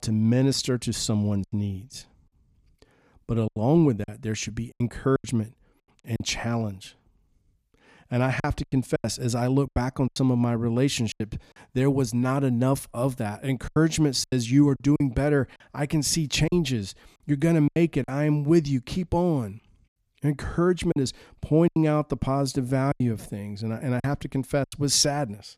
to minister to someone's needs. But along with that, there should be encouragement and challenge. And I have to confess, as I look back on some of my relationships, there was not enough of that. Encouragement says, You are doing better. I can see changes. You're going to make it. I am with you. Keep on. Encouragement is pointing out the positive value of things. And I, and I have to confess with sadness